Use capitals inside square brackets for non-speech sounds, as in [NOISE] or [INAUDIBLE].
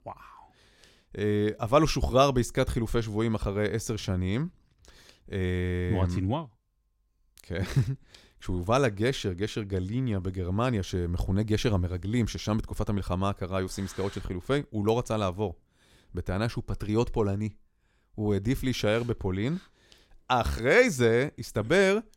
וואו. אה, אבל הוא שוחרר בעסקת חילופי שבויים אחרי עשר שנים. הוא אה, אה, נועצינואר. כן. כשהוא [LAUGHS] הובא לגשר, גשר גליניה בגרמניה, שמכונה גשר המרגלים, ששם בתקופת המלחמה הקרה היו עושים עסקאות של חילופי, הוא לא רצה לעבור. בטענה שהוא פטריוט פולני. הוא העדיף להישאר בפולין. אחרי זה, הסתבר